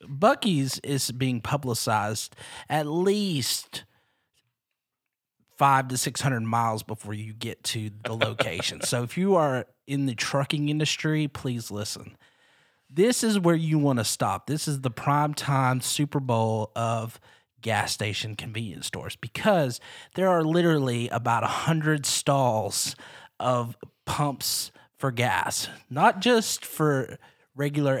Bucky's is being publicized at least five to six hundred miles before you get to the location so if you are in the trucking industry please listen this is where you want to stop this is the prime time super bowl of gas station convenience stores because there are literally about a hundred stalls of pumps for gas not just for regular